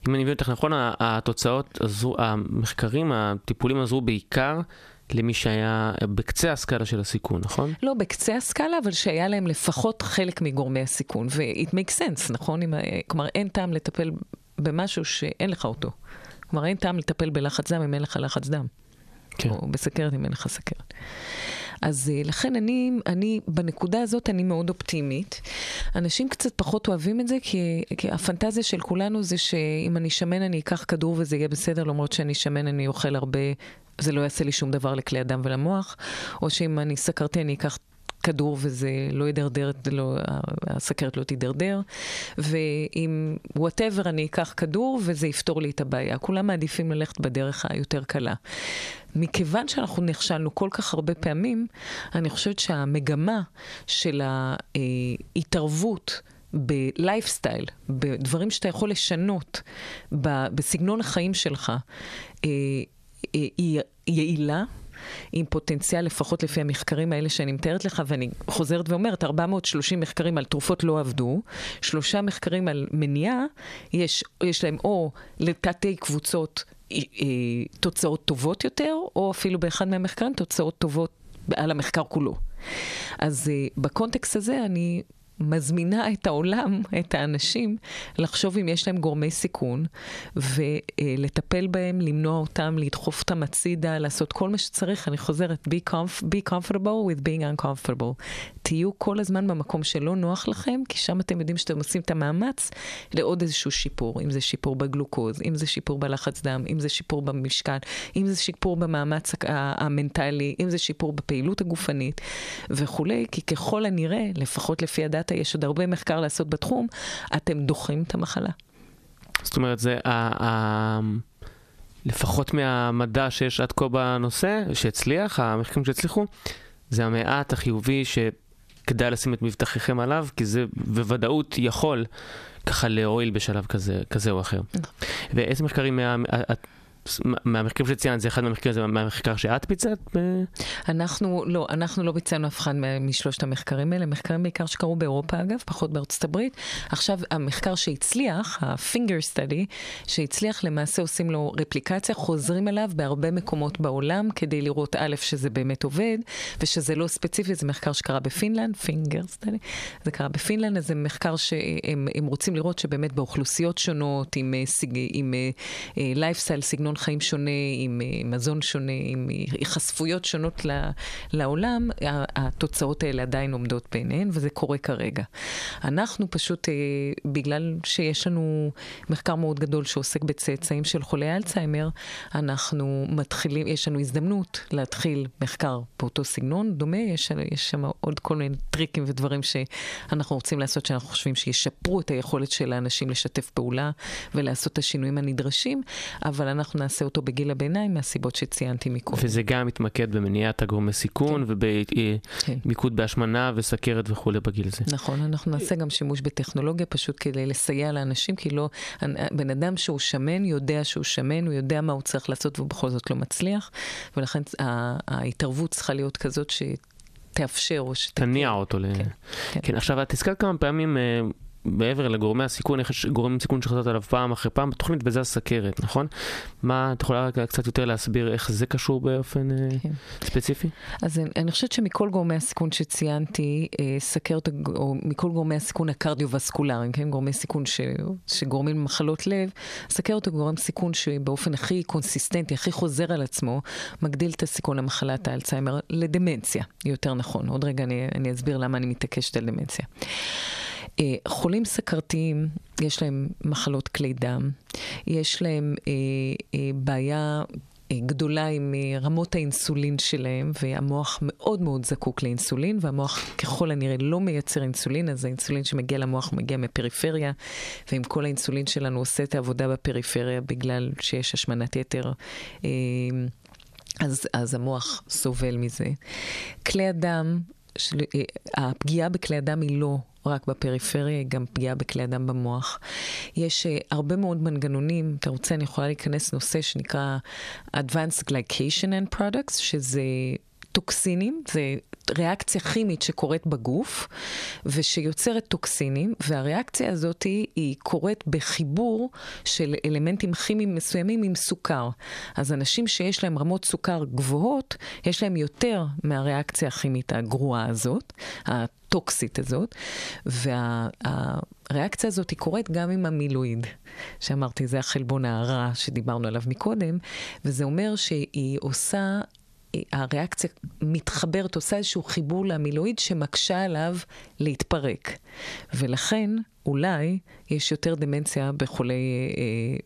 אם אני מבין אותך נכון, התוצאות, הזו, המחקרים, הטיפולים עזרו בעיקר... למי שהיה בקצה הסקאלה של הסיכון, נכון? לא, בקצה הסקאלה, אבל שהיה להם לפחות חלק מגורמי הסיכון. ו-it makes sense, נכון? אם... כלומר, אין טעם לטפל במשהו שאין לך אותו. כלומר, אין טעם לטפל בלחץ דם אם אין לך לחץ דם. כן. או בסכרת אם אין לך סכרת. אז לכן אני, אני, בנקודה הזאת, אני מאוד אופטימית. אנשים קצת פחות אוהבים את זה, כי, כי הפנטזיה של כולנו זה שאם אני אשמן אני אקח כדור וזה יהיה בסדר, למרות שאני אשמן אני אוכל הרבה... זה לא יעשה לי שום דבר לכלי הדם ולמוח, או שאם אני סקרתי, אני אקח כדור וזה לא ידרדר, לא, הסקרת לא תידרדר, ואם, וואטאבר, אני אקח כדור וזה יפתור לי את הבעיה. כולם מעדיפים ללכת בדרך היותר קלה. מכיוון שאנחנו נכשלנו כל כך הרבה פעמים, אני חושבת שהמגמה של ההתערבות בלייפסטייל, בדברים שאתה יכול לשנות בסגנון החיים שלך, היא יעילה, עם פוטנציאל לפחות לפי המחקרים האלה שאני מתארת לך, ואני חוזרת ואומרת, 430 מחקרים על תרופות לא עבדו, שלושה מחקרים על מניעה, יש, יש להם או לתתי קבוצות תוצאות טובות יותר, או אפילו באחד מהמחקרים תוצאות טובות על המחקר כולו. אז בקונטקסט הזה אני מזמינה את העולם, את האנשים, לחשוב אם יש להם גורמי סיכון. ולטפל äh, בהם, למנוע אותם, לדחוף אותם הצידה, לעשות כל מה שצריך. אני חוזרת, be, comf- be comfortable with being uncomfortable. תהיו כל הזמן במקום שלא נוח לכם, כי שם אתם יודעים שאתם עושים את המאמץ לעוד איזשהו שיפור. אם זה שיפור בגלוקוז, אם זה שיפור בלחץ דם, אם זה שיפור במשקל, אם זה שיפור במאמץ המנטלי, אם זה שיפור בפעילות הגופנית וכולי, כי ככל הנראה, לפחות לפי הדאטה, יש עוד הרבה מחקר לעשות בתחום, אתם דוחים את המחלה. זאת אומרת, זה ה-, ה... לפחות מהמדע שיש עד כה בנושא, שהצליח, המחקרים שהצליחו, זה המעט החיובי שכדאי לשים את מבטחיכם עליו, כי זה בוודאות יכול ככה להועיל בשלב כזה, כזה או אחר. ואיזה מחקרים... מהמחקרים שציינת, זה אחד מהמחקרים, זה מהמחקר שאת ביצעת? אנחנו, לא, אנחנו לא ביצענו אף אחד משלושת המחקרים האלה, מחקרים בעיקר שקרו באירופה, אגב, פחות בארצות הברית. עכשיו, המחקר שהצליח, ה-finger study, שהצליח, למעשה עושים לו רפליקציה, חוזרים עליו בהרבה מקומות בעולם, כדי לראות, א', שזה באמת עובד, ושזה לא ספציפי, זה מחקר שקרה בפינלנד, finger study. זה קרה בפינלנד, זה מחקר שהם רוצים לראות שבאמת באוכלוסיות שונות, עם, עם, עם לייפסל, סגנון חיים שונה, עם, עם מזון שונה, עם היחשפויות שונות לעולם, התוצאות האלה עדיין עומדות ביניהן, וזה קורה כרגע. אנחנו פשוט, בגלל שיש לנו מחקר מאוד גדול שעוסק בצאצאים של חולי אלצהיימר, אנחנו מתחילים, יש לנו הזדמנות להתחיל מחקר באותו סגנון דומה, יש, יש שם עוד כל מיני טריקים ודברים שאנחנו רוצים לעשות, שאנחנו חושבים שישפרו את היכולת של האנשים לשתף פעולה ולעשות את השינויים הנדרשים, אבל אנחנו נעשה אותו בגיל הביניים, מהסיבות שציינתי מיקוד. וזה גם מתמקד במניעת הגורמי סיכון כן. ובמיקוד כן. בהשמנה וסכרת וכולי בגיל הזה. נכון, אנחנו נעשה גם שימוש בטכנולוגיה, פשוט כדי לסייע לאנשים, כי לא, בן אדם שהוא שמן, יודע שהוא שמן, יודע שהוא שמן הוא יודע מה הוא צריך. לעשות ובכל זאת לא מצליח, ולכן ההתערבות צריכה להיות כזאת שתאפשר או שתניע אותו. כן, ל... כן, כן. כן, עכשיו את נזכר כמה פעמים מעבר לגורמי הסיכון, איך יש גורמים סיכון שחזרת עליו פעם אחרי פעם בתוכנית, וזו הסכרת, נכון? מה, את יכולה רק קצת יותר להסביר איך זה קשור באופן כן. ספציפי? אז אני, אני חושבת שמכל גורמי הסיכון שציינתי, אה, סכרת, או מכל גורמי הסיכון הקרדיו-ווסקולריים, כן, גורמי סיכון ש, שגורמים מחלות לב, סכרת הוא גורם סיכון שבאופן הכי קונסיסטנטי, הכי חוזר על עצמו, מגדיל את הסיכון למחלת האלצהיימר, לדמנציה, יותר נכון. עוד רגע אני, אני אסביר למה אני מתעקשת על דמנציה. אה, חולים סכרתיים, יש להם מחלות כלי דם, יש להם אה, אה, בעיה... גדולה עם רמות האינסולין שלהם, והמוח מאוד מאוד זקוק לאינסולין, והמוח ככל הנראה לא מייצר אינסולין, אז האינסולין שמגיע למוח מגיע מפריפריה, ואם כל האינסולין שלנו עושה את העבודה בפריפריה בגלל שיש השמנת יתר, אז, אז המוח סובל מזה. כלי אדם, של... הפגיעה בכלי הדם היא לא רק בפריפריה, היא גם פגיעה בכלי הדם במוח. יש הרבה מאוד מנגנונים. אם אתה רוצה, אני יכולה להיכנס לנושא שנקרא... Advanced Glycation End Products, שזה טוקסינים, זה ריאקציה כימית שקורית בגוף ושיוצרת טוקסינים, והריאקציה הזאת היא, היא קורית בחיבור של אלמנטים כימיים מסוימים עם סוכר. אז אנשים שיש להם רמות סוכר גבוהות, יש להם יותר מהריאקציה הכימית הגרועה הזאת, הטוקסית הזאת, והריאקציה וה... הזאת היא קורית גם עם המילואיד. שאמרתי, זה החלבון הרע שדיברנו עליו מקודם, וזה אומר שהיא עושה, הריאקציה מתחברת, עושה איזשהו חיבור למילואיד שמקשה עליו להתפרק. ולכן, אולי, יש יותר דמנציה